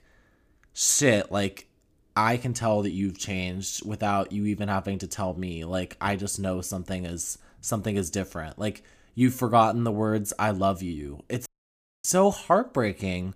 shit, like I can tell that you've changed without you even having to tell me. Like I just know something is something is different. Like you've forgotten the words, I love you. It's so heartbreaking.